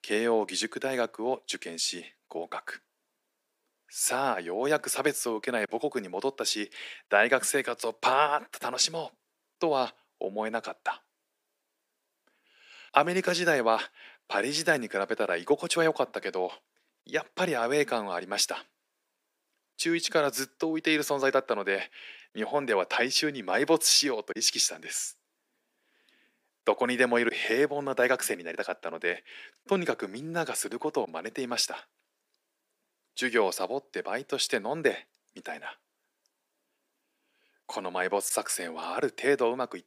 慶應義塾大学を受験し合格さあようやく差別を受けない母国に戻ったし大学生活をパーッと楽しもうとは思えなかったアメリカ時代はパリ時代に比べたら居心地は良かったけどやっぱりアウェー感はありました中一からずっと浮いている存在だったので日本では大衆に埋没しようと意識したんですどこにでもいる平凡な大学生になりたかったので、とにかくみんながすることを真似ていました。授業をサボってバイトして飲んで、みたいな。この埋没作戦はある程度うまくい